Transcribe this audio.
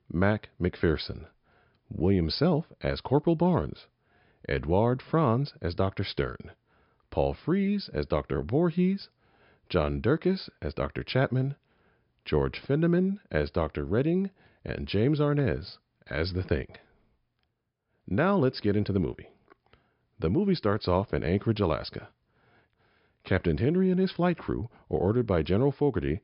Mac McPherson, William Self as Corporal Barnes, Edward Franz as Doctor Stern. Paul Frees as Dr. Voorhees, John Dirkus as Dr. Chapman, George Fendeman as Dr. Redding, and James Arnez as the thing. Now let's get into the movie. The movie starts off in Anchorage, Alaska. Captain Henry and his flight crew are ordered by General Fogarty